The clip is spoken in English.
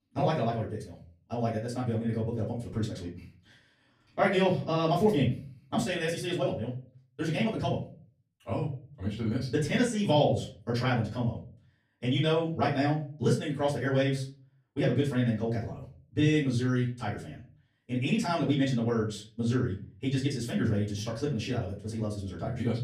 i don't like that i like all your picks neil i don't like that that's not good i'm meaning to go book that appointment for the priest next week all right neil uh, my fourth game i'm staying in the sec as well neil there's a game up in como oh i'm interested in this the tennessee vols are traveling to como and you know, right now, listening across the airwaves, we have a good friend named Cole Catalano, big Missouri Tiger fan. And any time that we mention the words Missouri, he just gets his fingers ready to just start clipping the shit out of it because he loves his Missouri Tigers. He does.